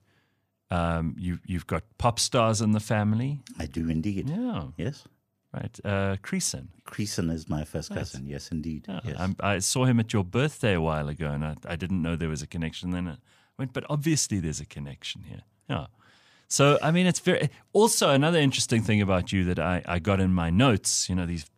um, you, you've got pop stars in the family. I do indeed. Yeah. Yes. Right, uh, Creason. Creason is my first right. cousin. Yes, indeed. Oh, yes. I'm, I saw him at your birthday a while ago, and I, I didn't know there was a connection then. I went, but obviously there's a connection here. Yeah. So, I mean, it's very also another interesting thing about you that I, I got in my notes. You know, these